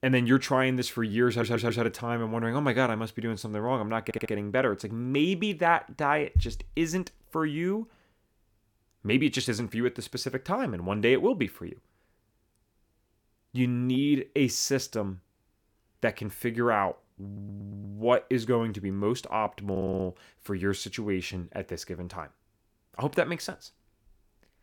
And then you're trying this for years at a time and wondering, oh my God, I must be doing something wrong. I'm not getting better. It's like maybe that diet just isn't for you. Maybe it just isn't for you at the specific time, and one day it will be for you. You need a system that can figure out what is going to be most optimal for your situation at this given time. I hope that makes sense.